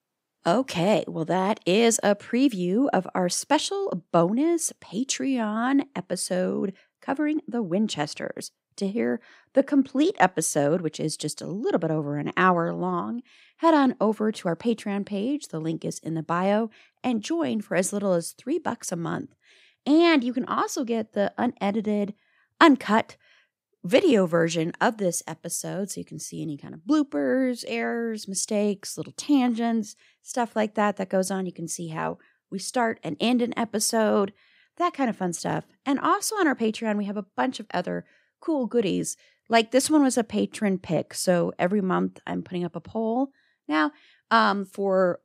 Okay. Well, that is a preview of our special bonus Patreon episode covering the Winchesters. To hear the complete episode, which is just a little bit over an hour long, head on over to our Patreon page. The link is in the bio and join for as little as three bucks a month. And you can also get the unedited. Uncut video version of this episode so you can see any kind of bloopers, errors, mistakes, little tangents, stuff like that that goes on. You can see how we start and end an episode, that kind of fun stuff. And also on our Patreon, we have a bunch of other cool goodies. Like this one was a patron pick. So every month I'm putting up a poll now um, for